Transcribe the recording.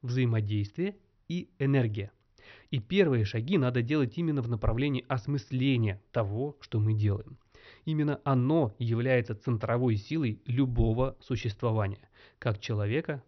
взаимодействие и энергия. И первые шаги надо делать именно в направлении осмысления того, что мы делаем. Именно оно является центровой силой любого существования, как человека,